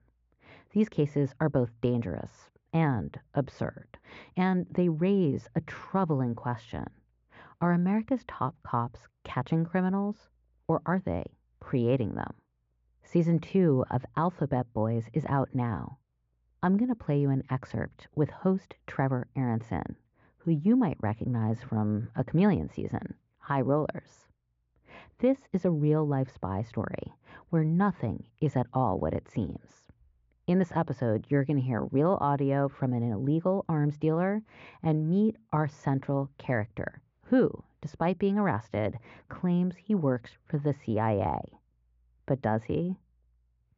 These cases are both dangerous. And absurd, and they raise a troubling question Are America's top cops catching criminals, or are they creating them? Season 2 of Alphabet Boys is out now. I'm going to play you an excerpt with host Trevor Aronson, who you might recognize from A Chameleon Season High Rollers. This is a real life spy story where nothing is at all what it seems. In this episode, you're going to hear real audio from an illegal arms dealer and meet our central character, who, despite being arrested, claims he works for the CIA. But does he?